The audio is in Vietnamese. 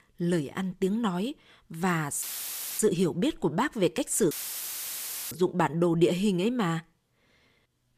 lời ăn tiếng nói và sự hiểu biết của bác về cách sử dụng bản đồ địa hình ấy mà.